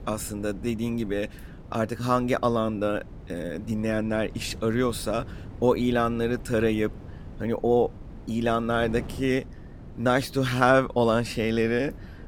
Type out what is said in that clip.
...aslında dediğin gibi... ...artık hangi alanda... E, ...dinleyenler iş arıyorsa... O ilanları tarayıp hani o ilanlardaki nice to have olan şeyleri